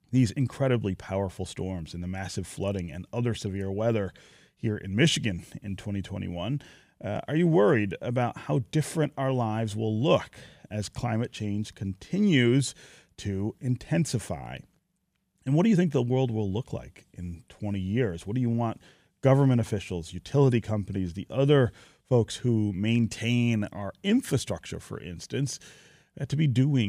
these incredibly powerful storms and the massive flooding and other severe weather here in Michigan in 2021? Uh, are you worried about how different our lives will look as climate change continues to intensify? And what do you think the world will look like in 20 years? What do you want government officials, utility companies, the other folks who maintain our infrastructure for instance, to be